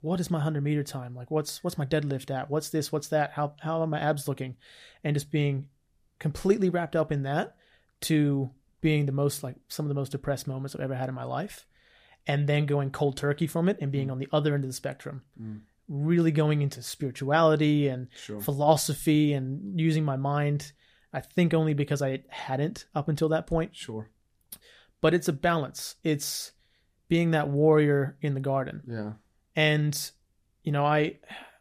what is my hundred meter time, like what's what's my deadlift at, what's this, what's that, how how are my abs looking, and just being completely wrapped up in that to being the most like some of the most depressed moments I've ever had in my life and then going cold turkey from it and being mm. on the other end of the spectrum mm. really going into spirituality and sure. philosophy and using my mind I think only because I hadn't up until that point sure but it's a balance it's being that warrior in the garden yeah and you know I